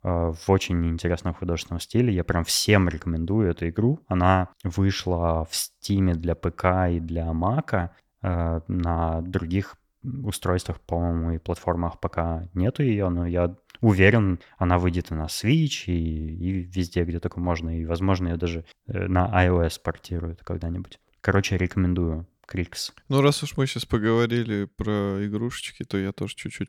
э, в очень интересном художественном стиле. Я прям всем рекомендую эту игру. Она вышла в Steam для ПК и для Mac. Э, на других устройствах, по-моему, и платформах пока нету ее, но я уверен, она выйдет и на Switch, и, и везде, где только можно. И, возможно, ее даже на iOS это когда-нибудь. Короче, рекомендую. Крикс. Ну, раз уж мы сейчас поговорили про игрушечки, то я тоже